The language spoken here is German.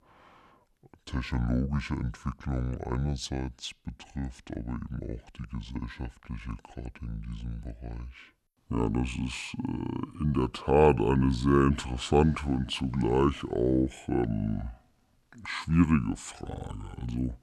technologische Entwicklung einerseits betrifft, aber eben auch die gesellschaftliche, gerade in diesem Bereich? Ja, das ist äh, in der Tat eine sehr interessante und zugleich auch ähm, schwierige Frage. Also